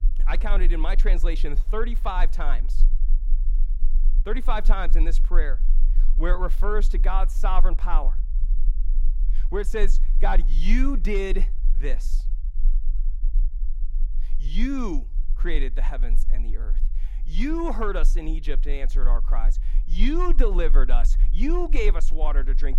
I counted in my translation 35 times. 35 times in this prayer, where it refers to God's sovereign power, where it says, God, you did this. You created the heavens and the earth. You heard us in Egypt and answered our cries. You delivered us. You gave us water to